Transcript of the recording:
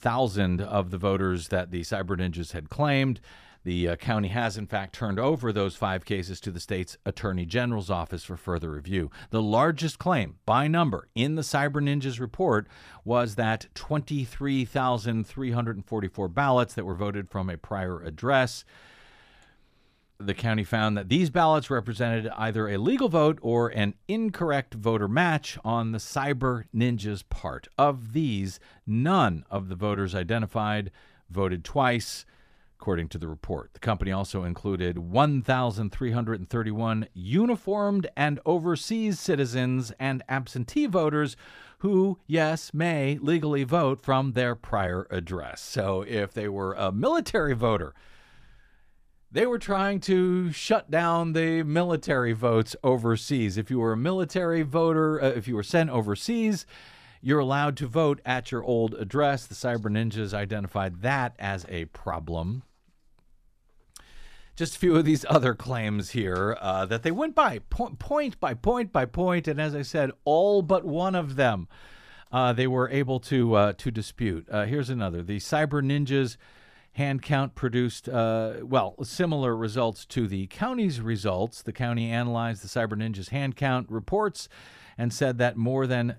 of the voters that the cyber ninjas had claimed, the uh, county has, in fact, turned over those five cases to the state's attorney general's office for further review. The largest claim by number in the Cyber Ninjas report was that 23,344 ballots that were voted from a prior address. The county found that these ballots represented either a legal vote or an incorrect voter match on the Cyber Ninjas part. Of these, none of the voters identified voted twice. According to the report, the company also included 1,331 uniformed and overseas citizens and absentee voters who, yes, may legally vote from their prior address. So if they were a military voter, they were trying to shut down the military votes overseas. If you were a military voter, uh, if you were sent overseas, you're allowed to vote at your old address. The Cyber Ninjas identified that as a problem. Just a few of these other claims here uh, that they went by point, point by point by point, and as I said, all but one of them uh, they were able to uh, to dispute. Uh, here's another: the cyber ninjas hand count produced uh, well similar results to the county's results. The county analyzed the cyber ninjas hand count reports and said that more than